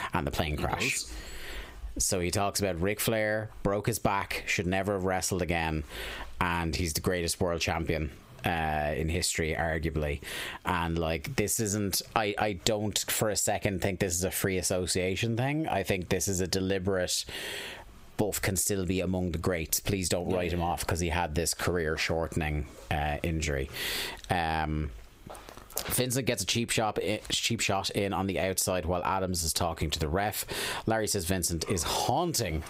and the plane crash mm-hmm. so he talks about rick flair broke his back should never have wrestled again and he's the greatest world champion uh in history arguably and like this isn't I, I don't for a second think this is a free association thing. I think this is a deliberate. Both can still be among the greats. Please don't yeah. write him off because he had this career shortening, uh, injury. Um, Vincent gets a cheap shot, cheap shot in on the outside while Adams is talking to the ref. Larry says Vincent is haunting